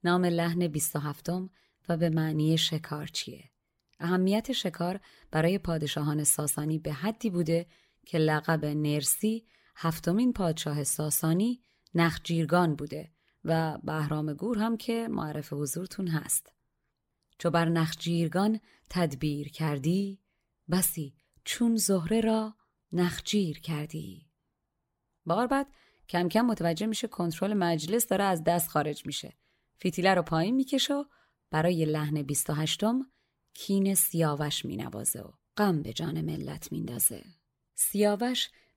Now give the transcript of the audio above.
نام لحن بیست و هفتم و به معنی شکار چیه؟ اهمیت شکار برای پادشاهان ساسانی به حدی بوده که لقب نرسی هفتمین پادشاه ساسانی نخجیرگان بوده و بهرام گور هم که معرف حضورتون هست. چو بر نخجیرگان تدبیر کردی بسی چون زهره را نخجیر کردی بار بعد کم کم متوجه میشه کنترل مجلس داره از دست خارج میشه فیتیله رو پایین میکشه و برای لحن بیست و هشتم کین سیاوش مینوازه و غم به جان ملت میندازه سیاوش